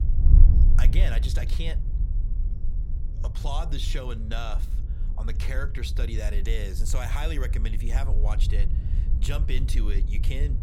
again, I just I can't applaud the show enough on the character study that it is and so i highly recommend if you haven't watched it jump into it you can